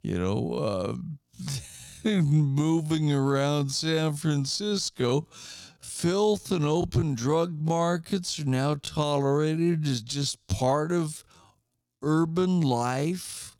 you know, uh, moving around San Francisco. Filth and open drug markets are now tolerated as just part of urban life.